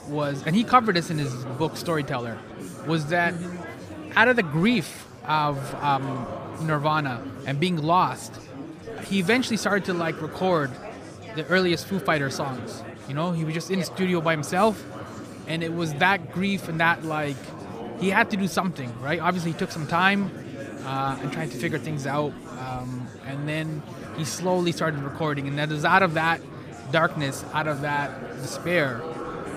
was, and he covered this in his book Storyteller, was that mm-hmm. out of the grief of um, Nirvana and being lost, he eventually started to like record the earliest Foo Fighters songs. You know, he was just in a yeah. studio by himself. And it was that grief and that, like, he had to do something, right? Obviously, he took some time uh, and tried to figure things out. Um, and then he slowly started recording. And that is out of that darkness, out of that despair,